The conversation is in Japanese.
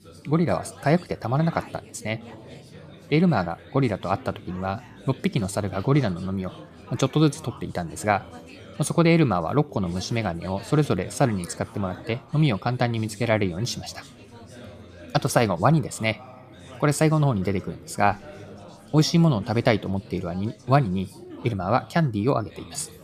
ゴリラは痒くてたまらなかったんですねで。エルマーがゴリラと会った時には、6匹の猿がゴリラの飲みをちょっとずつ取っていたんですが、そこでエルマーは6個の虫眼鏡をそれぞれ猿に使ってもらって、飲みを簡単に見つけられるようにしました。あと最後、ワニですね。これ最後の方に出てくるんですが、美味しいものを食べたいと思っているワニ,にワニにエルマーはキャンディーをあげています